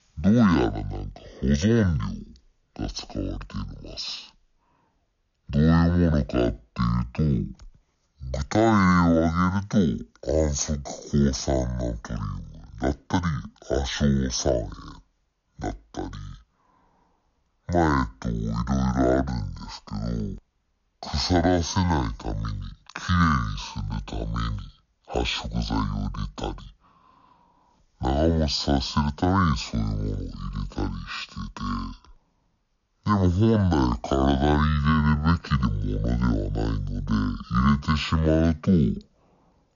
どうやらなんか保存料が使われています。どういうものかっていうと、具体例を挙げると、安息抗酸ナトリウムだったり、アショウ酸塩だったり、まあえっと、いろいろあるんですけど、腐らせないために、きれいにするために発色剤を入れたり、長持ちさせるためにそういうものを入れたりしてて、でも本来は体に入れるべきものではないので、入れてしまうと